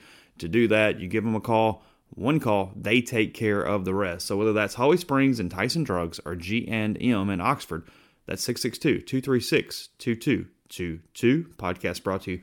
to do that you give them a call one call they take care of the rest so whether that's holly springs and tyson drugs or g&m in oxford that's 662 236 2222. Podcast brought to you